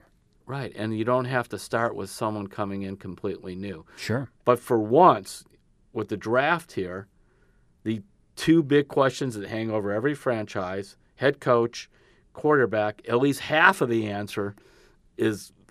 Right, and you don't have to start with someone coming in completely new. Sure. But for once, with the draft here, the two big questions that hang over every franchise head coach, quarterback at least half of the answer is